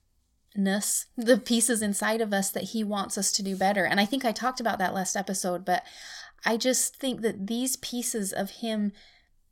the pieces inside of us that He wants us to do better. And I think I talked about that last episode, but I just think that these pieces of Him